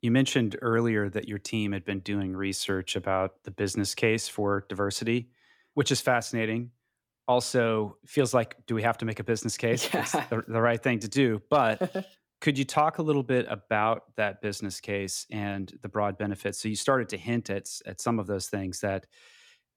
You mentioned earlier that your team had been doing research about the business case for diversity, which is fascinating. Also, feels like do we have to make a business case yeah. It's the, the right thing to do, but could you talk a little bit about that business case and the broad benefits? So you started to hint at, at some of those things that